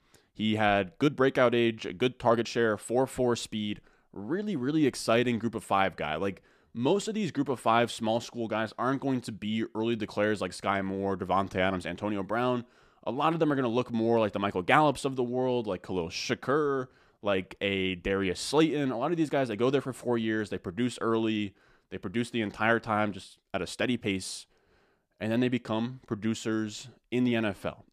He had good breakout age, a good target share, four-four speed. Really, really exciting Group of Five guy. Like most of these Group of Five small school guys, aren't going to be early declares like Sky Moore, Devontae Adams, Antonio Brown. A lot of them are going to look more like the Michael Gallups of the world, like Khalil Shakur, like a Darius Slayton. A lot of these guys, they go there for four years, they produce early, they produce the entire time, just at a steady pace. And then they become producers in the NFL.